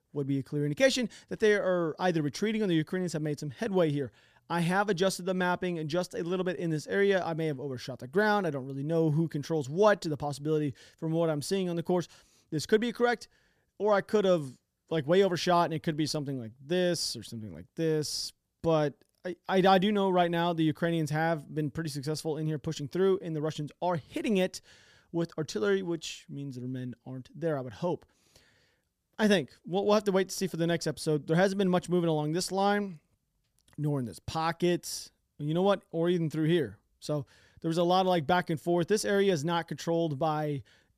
Would be a clear indication that they are either retreating or the Ukrainians have made some headway here. I have adjusted the mapping and just a little bit in this area. I may have overshot the ground. I don't really know who controls what to the possibility from what I'm seeing on the course. This could be correct, or I could have like way overshot and it could be something like this or something like this. But I, I, I do know right now the Ukrainians have been pretty successful in here pushing through and the Russians are hitting it with artillery, which means their men aren't there, I would hope i think we'll have to wait to see for the next episode there hasn't been much moving along this line nor in this pockets you know what or even through here so there there's a lot of like back and forth this area is not controlled by